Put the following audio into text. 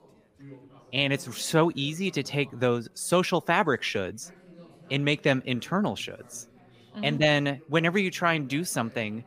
and it's so easy to take those social fabric shoulds and make them internal shoulds mm-hmm. and then whenever you try and do something